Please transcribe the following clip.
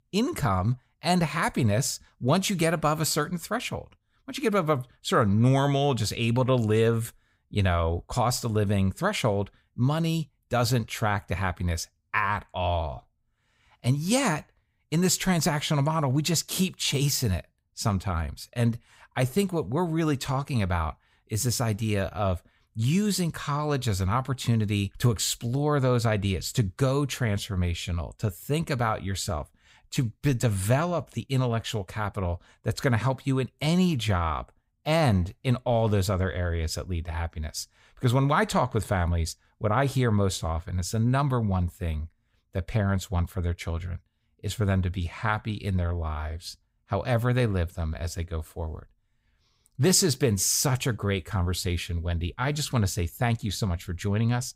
income and happiness once you get above a certain threshold. Once you get above a sort of normal, just able to live, you know, cost of living threshold, money doesn't track to happiness at all. And yet, in this transactional model, we just keep chasing it sometimes. And I think what we're really talking about. Is this idea of using college as an opportunity to explore those ideas, to go transformational, to think about yourself, to be- develop the intellectual capital that's gonna help you in any job and in all those other areas that lead to happiness? Because when I talk with families, what I hear most often is the number one thing that parents want for their children is for them to be happy in their lives, however they live them as they go forward this has been such a great conversation wendy i just want to say thank you so much for joining us